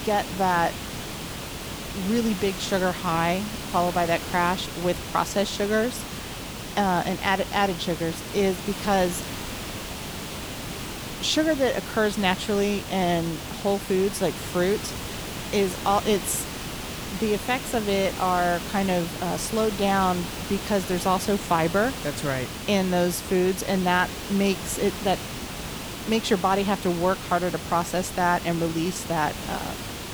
get that. Really big sugar high, followed by that crash with processed sugars uh, and added added sugars, is because sugar that occurs naturally in whole foods like fruit is all. It's the effects of it are kind of uh, slowed down because there's also fiber. That's right in those foods, and that makes it that makes your body have to work harder to process that and release that. Uh,